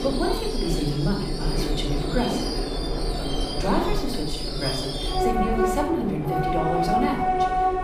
But what if you could be saving money by switching to Progressive? Drivers who switch to Progressive save nearly $750 on average,